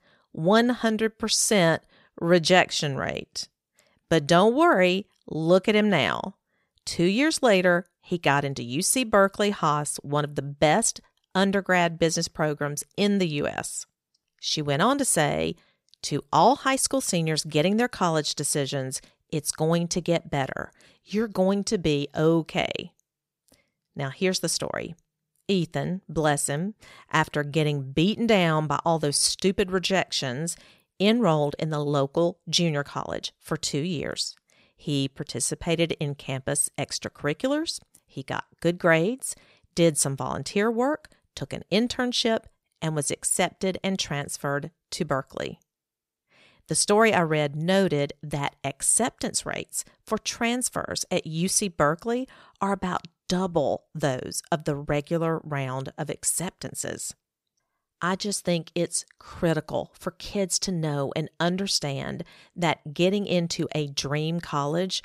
100% rejection rate. But don't worry, look at him now. Two years later, he got into UC Berkeley Haas, one of the best undergrad business programs in the U.S. She went on to say To all high school seniors getting their college decisions, it's going to get better. You're going to be okay. Now, here's the story Ethan, bless him, after getting beaten down by all those stupid rejections, enrolled in the local junior college for two years. He participated in campus extracurriculars, he got good grades, did some volunteer work, took an internship, and was accepted and transferred to Berkeley. The story I read noted that acceptance rates for transfers at UC Berkeley are about double those of the regular round of acceptances. I just think it's critical for kids to know and understand that getting into a dream college